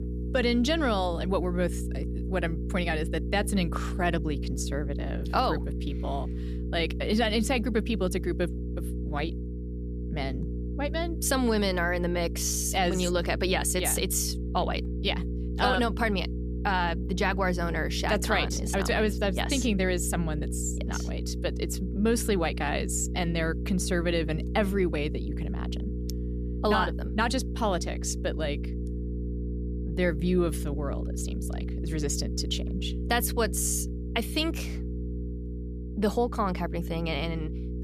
But in general, and what we're both, what I'm pointing out is that that's an incredibly conservative oh. group of people. Like inside group of people, it's a group of of white. Men, white men. Some women are in the mix As, when you look at, but yes, it's yeah. it's all white. Yeah. Oh um, no, pardon me. Uh, the Jaguars owner, Shad that's Khan, right. I was, I was, I was, I was yes. thinking there is someone that's yes. not white, but it's mostly white guys, and they're conservative in every way that you can imagine. A not, lot of them, not just politics, but like their view of the world. It seems like is resistant to change. That's what's. I think the whole Colin Kaepernick thing, and. and